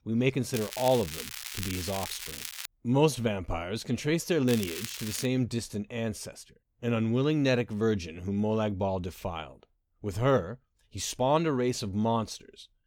we may consider all of them to be his offspring. Most vampires can trace their lineage to the same distant ancestors an unwilling netic virgin whom Molag Bal defiled. With her, he spawned a race of monsters,